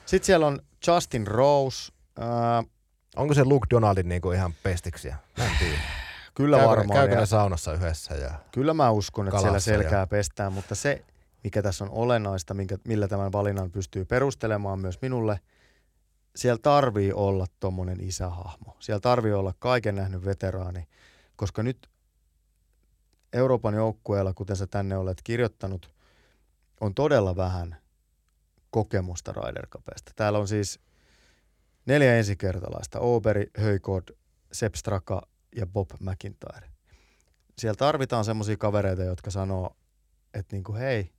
Sitten siellä on Justin Rose. Ää, Onko se Luke Donaldin niin kuin ihan pestiksiä? kyllä käyko, varmaan. Käykö ne saunassa yhdessä? Ja... Kyllä mä uskon, että siellä selkää pestään, mutta se, mikä tässä on olennaista, minkä, millä tämän valinnan pystyy perustelemaan myös minulle, siellä tarvii olla tuommoinen isähahmo. Siellä tarvii olla kaiken nähnyt veteraani, koska nyt Euroopan joukkueella, kuten sä tänne olet kirjoittanut, on todella vähän kokemusta Ryder Täällä on siis neljä ensikertalaista, Oberi, Höykod, Sepp Straka ja Bob McIntyre. Siellä tarvitaan semmoisia kavereita, jotka sanoo, että niinku, hei,